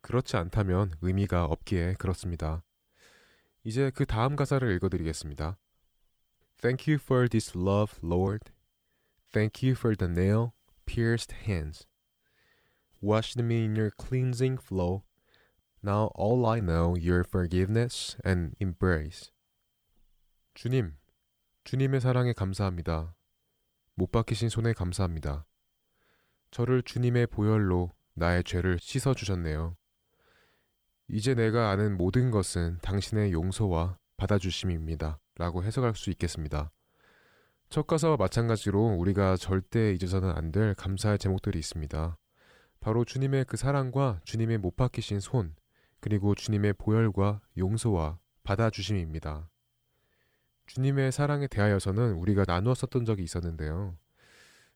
그렇지 않다면 의미가 없기에 그렇습니다. 이제 그 다음 가사를 읽어드리겠습니다. Thank you for this love, Lord. Thank you for the nail pierced hands. Washed me in your cleansing flow. Now all I know, your forgiveness and embrace. 주님, 주님의 사랑에 감사합니다. 못 박히신 손에 감사합니다. 저를 주님의 보혈로 나의 죄를 씻어 주셨네요. 이제 내가 아는 모든 것은 당신의 용서와 받아주심입니다.라고 해석할 수 있겠습니다. 첫 가사와 마찬가지로 우리가 절대 잊어서는 안될 감사의 제목들이 있습니다. 바로 주님의 그 사랑과 주님의 못 박히신 손 그리고 주님의 보혈과 용서와 받아주심입니다. 주님의 사랑에 대하여서는 우리가 나누었었던 적이 있었는데요.